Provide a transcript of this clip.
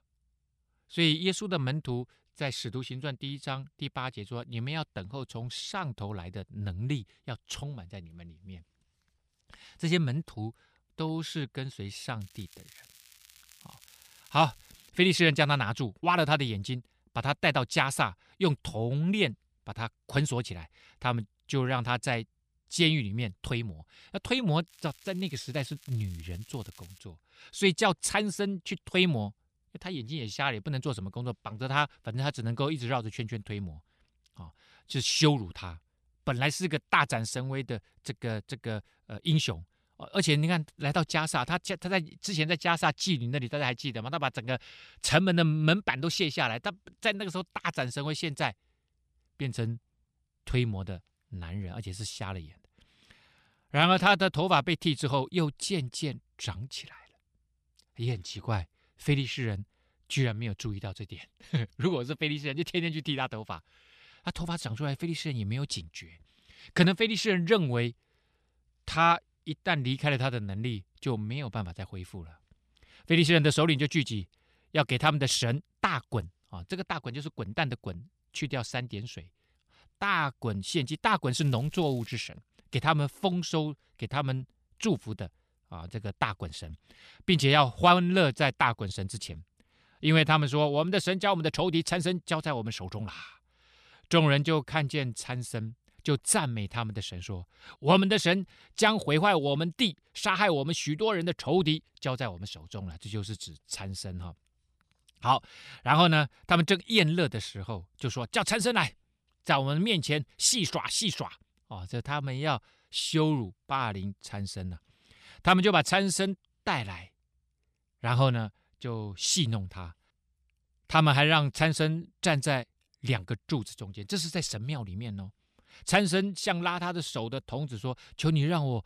。所以耶稣的门徒。在《使徒行传》第一章第八节说：“你们要等候从上头来的能力，要充满在你们里面。”这些门徒都是跟随上帝的人。好好，菲利力斯人将他拿住，挖了他的眼睛，把他带到加萨，用铜链把他捆锁起来。他们就让他在监狱里面推磨。那推磨在在那个时代是女人做的工作，所以叫参僧去推磨。因为他眼睛也瞎了，也不能做什么工作。绑着他，反正他只能够一直绕着圈圈推磨，啊、哦，就是羞辱他。本来是个大展神威的这个这个呃英雄、哦，而且你看来到加裟，他他他在之前在加裟妓女那里，大家还记得吗？他把整个城门的门板都卸下来，他在那个时候大展神威，现在变成推磨的男人，而且是瞎了眼然而他的头发被剃之后，又渐渐长起来了，也很奇怪。菲利士人居然没有注意到这点 。如果是菲利士人，就天天去剃他头发。他头发长出来，菲利士人也没有警觉。可能菲利士人认为，他一旦离开了他的能力，就没有办法再恢复了。菲利士人的首领就聚集，要给他们的神大滚啊，这个大滚就是“滚蛋”的滚，去掉三点水，大滚献祭。大滚是农作物之神，给他们丰收，给他们祝福的。啊，这个大滚神，并且要欢乐在大滚神之前，因为他们说我们的神将我们的仇敌参孙交在我们手中了。众人就看见参参就赞美他们的神说：“我们的神将毁坏我们地、杀害我们许多人的仇敌交在我们手中了。”这就是指参孙哈、啊。好，然后呢，他们正宴乐的时候，就说叫参参来，在我们面前戏耍戏耍哦，这他们要羞辱、霸凌参孙呢、啊。他们就把参僧带来，然后呢，就戏弄他。他们还让参僧站在两个柱子中间，这是在神庙里面哦。参僧向拉他的手的童子说：“求你让我